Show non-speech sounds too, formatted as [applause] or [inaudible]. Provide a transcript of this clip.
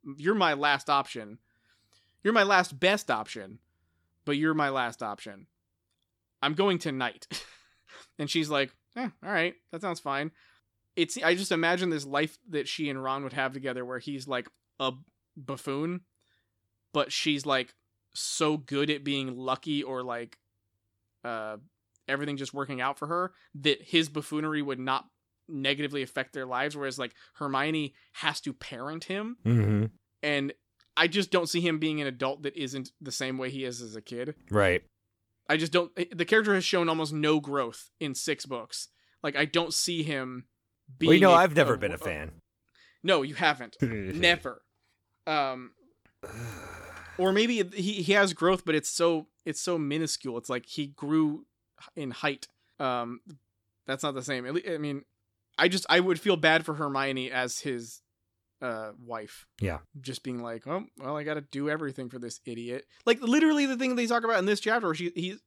you're my last option you're my last best option but you're my last option i'm going tonight [laughs] and she's like eh, all right that sounds fine it's i just imagine this life that she and ron would have together where he's like a buffoon but she's like so good at being lucky or like uh everything just working out for her that his buffoonery would not negatively affect their lives whereas like hermione has to parent him mm-hmm. and i just don't see him being an adult that isn't the same way he is as a kid right i just don't the character has shown almost no growth in six books like i don't see him being well, you know a, i've never uh, been a fan uh, no you haven't [laughs] never um, [sighs] or maybe he, he has growth but it's so it's so minuscule it's like he grew in height Um, that's not the same At least, i mean I just I would feel bad for Hermione as his uh, wife. Yeah. Just being like, oh well, I gotta do everything for this idiot. Like literally the thing that they talk about in this chapter, she he,